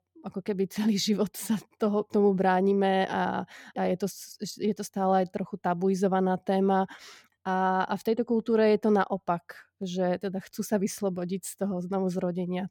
jako keby celý život za tomu bráníme a, a je to je to stále aj trochu tabuizovaná téma a, a v této kultuře je to naopak, že teda chcú se vyslobodit z toho znovu zrodenia,